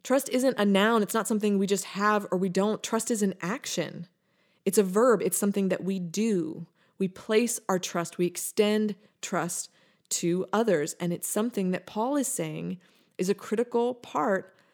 Trust isn't a noun. It's not something we just have or we don't. Trust is an action. It's a verb. It's something that we do. We place our trust. We extend trust to others. And it's something that Paul is saying is a critical part